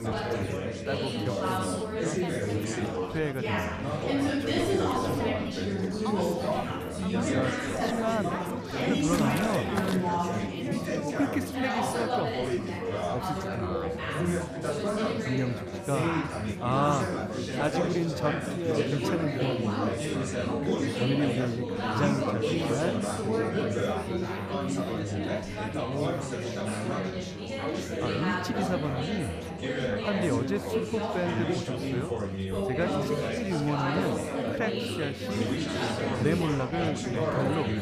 잘했다고 기억되는 것보다, 후회가 되는 일이 많죠. 훨씬 많아요. 예. 하지만 또 그때로 돌아가면, 또 그렇게 쑥맥일 수밖에 없을지도 모릅니다. 예. 김명숙 씨가, 아, 아직 우린 젊기에 괜찮은 미래가 있게. 어, 오늘이 우리에게 가장 젊은 날, 현디와 함께 합니다. 예, 그렇게 적어주셨고요 아, 1724번님이, 현디 어제 슈퍼밴드 보셨어요? 제가 제일 응원하는 크랙샷이 달의 몰락을 메탈로